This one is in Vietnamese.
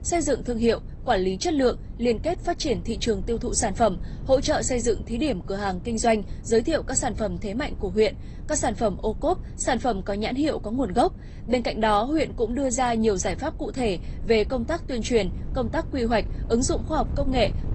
xây dựng thương hiệu quản lý chất lượng, liên kết phát triển thị trường tiêu thụ sản phẩm, hỗ trợ xây dựng thí điểm cửa hàng kinh doanh, giới thiệu các sản phẩm thế mạnh của huyện, các sản phẩm ô cốp, sản phẩm có nhãn hiệu có nguồn gốc. Bên cạnh đó, huyện cũng đưa ra nhiều giải pháp cụ thể về công tác tuyên truyền, công tác quy hoạch, ứng dụng khoa học công nghệ,